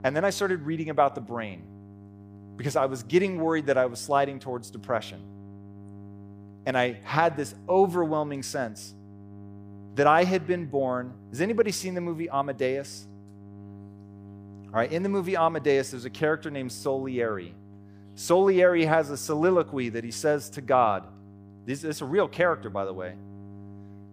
And then I started reading about the brain. Because I was getting worried that I was sliding towards depression. And I had this overwhelming sense that I had been born. Has anybody seen the movie Amadeus? All right, in the movie Amadeus, there's a character named Solieri. Solieri has a soliloquy that he says to God. This is a real character, by the way.